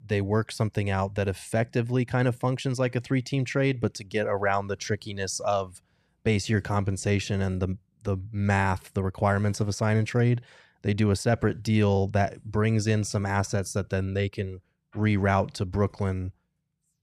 they work something out that effectively kind of functions like a three team trade, but to get around the trickiness of base year compensation and the the math, the requirements of a sign and trade, they do a separate deal that brings in some assets that then they can reroute to Brooklyn